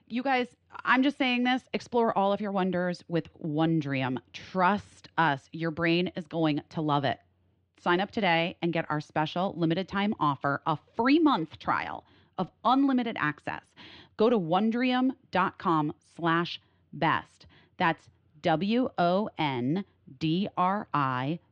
you guys, I'm just saying this, explore all of your wonders with Wondrium. Trust us, your brain is going to love it. Sign up today and get our special limited-time offer, a free month trial of unlimited access. Go to wondrium.com/best. That's W O N D R I